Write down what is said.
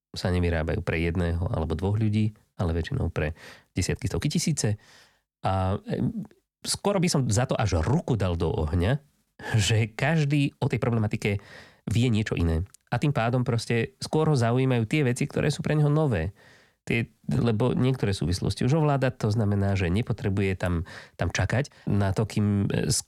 sa nevyrábajú pre jedného alebo dvoch ľudí, ale väčšinou pre desiatky, stovky tisíce, a skoro by som za to až ruku dal do ohňa že každý o tej problematike vie niečo iné. A tým pádom proste skôr ho zaujímajú tie veci, ktoré sú pre neho nové. Tie, lebo niektoré súvislosti už ovládať, to znamená, že nepotrebuje tam, tam, čakať na to, kým